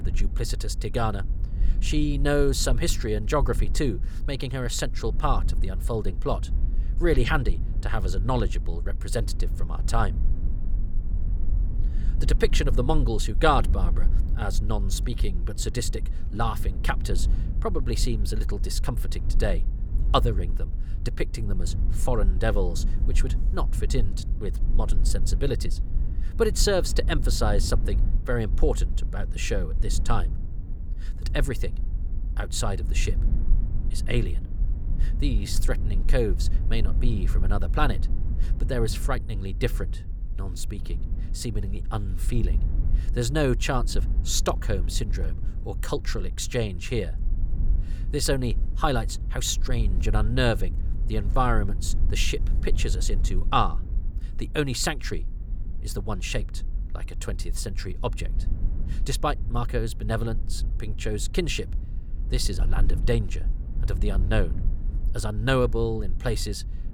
the duplicitous Tigana. She knows some history and geography, too, making her a central part of the unfolding plot. Really handy to have as a knowledgeable representative from our time the depiction of the mongols who guard barbara as non-speaking but sadistic laughing captors probably seems a little discomforting today othering them depicting them as foreign devils which would not fit in to, with modern sensibilities but it serves to emphasize something very important about the show at this time that everything outside of the ship is alien these threatening coves may not be from another planet but they are frighteningly different Non speaking, seemingly unfeeling. There's no chance of Stockholm syndrome or cultural exchange here. This only highlights how strange and unnerving the environments the ship pitches us into are. The only sanctuary is the one shaped like a 20th century object. Despite Marco's benevolence and Pingcho's kinship, this is a land of danger and of the unknown, as unknowable in places